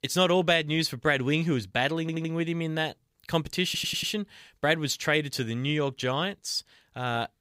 it's not all bad news for Brad Wing, who was battling with him in that competition. Brad was traded to the New York Giants. Uh,